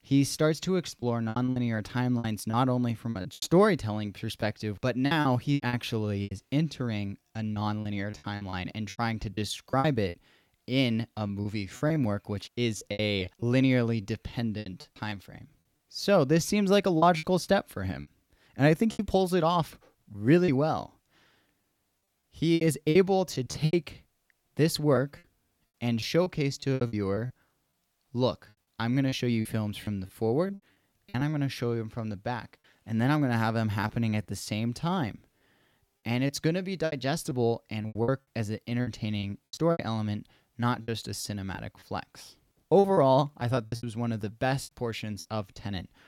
He starts to explore nonlinear timelines not only from a storytelling perspective, but now he actually is entering a nonlinear timeline and trying to describe it in a movie framework which is a linearly dependent time frame. So, this seems like a logical step for him. And I think he pulls it off really well. He is able to take this work and showcase to a viewer, look, I'm going to show you films from the forward and I'm going to show you them from the back, and then I'm going to have them happening at the same time. And it's going to be digestible and work as an entertaining story element not just a cinematic flex overall i thought this was one of the best portions of tenant